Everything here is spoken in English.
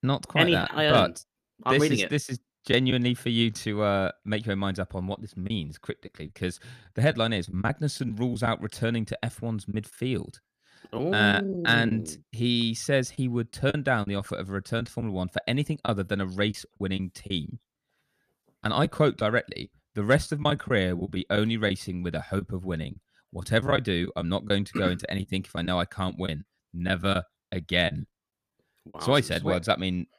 Not quite that, I but I'm this, this, reading is, it. this is genuinely for you to uh, make your minds up on what this means cryptically, because the headline is, Magnussen rules out returning to F1's midfield. Uh, and he says he would turn down the offer of a return to Formula 1 for anything other than a race-winning team and i quote directly the rest of my career will be only racing with a hope of winning whatever i do i'm not going to go into anything if i know i can't win never again wow, so i said sweet. well does that mean